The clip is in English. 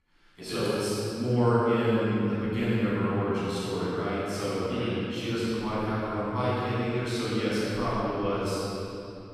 it so is. it's more in the beginning of her origin story right so mm-hmm. she doesn't quite have her own bike yet either so yes it probably was